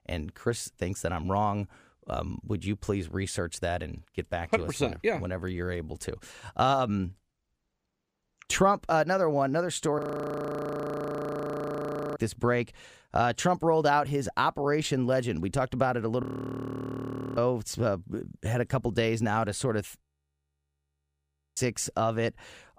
and Chris thinks that I'm wrong. Um, would you please research that and get back to us yeah. whenever you're able to? Um, Trump, uh, another one, another story take this break. Uh, Trump rolled out his Operation Legend. We talked about it a little show. It's uh, had a couple days now to sort of th- th- basics of it